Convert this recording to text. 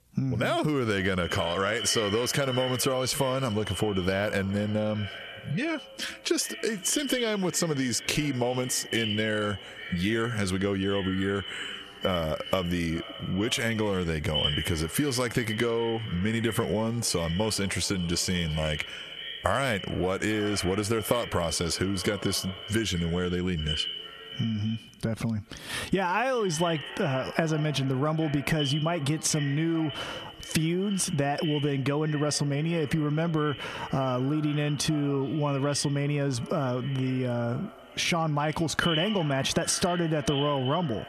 mm-hmm. now who are they gonna call, it, right? So those kind of moments are always fun. I'm looking forward to that, and then, um, yeah, just it, same thing. I'm with some of these key moments in their year as we go year over year uh, of the. Which angle are they going? Because it feels like they could go many different ones. So I'm most interested in just seeing, like, all right, what is what is their thought process? Who's got this vision, and where are they leading this? Mm-hmm. Definitely, yeah. I always like, uh, as I mentioned, the Rumble because you might get some new feuds that will then go into WrestleMania. If you remember, uh, leading into one of the WrestleManias, uh, the. Uh, Shawn Michaels Kurt Angle match that started at the Royal Rumble,